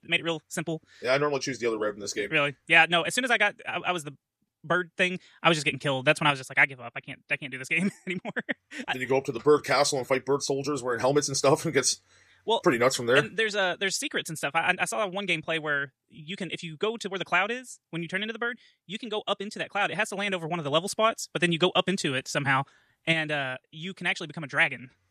it. Made it real simple. Yeah, I normally choose the other road in this game. Really. Yeah, no. As soon as I got, I, I was the bird thing. I was just getting killed. That's when I was just like, I give up. I can't. I can't do this game anymore. then you go up to the bird castle and fight bird soldiers wearing helmets and stuff, and gets well pretty nuts from there. And there's a uh, there's secrets and stuff. I, I I saw one game play where you can if you go to where the cloud is when you turn into the bird. You can go up into that cloud. It has to land over one of the level spots, but then you go up into it somehow, and uh, you can actually become a dragon.